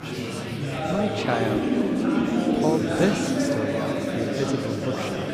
My child pulled this story off of the invisible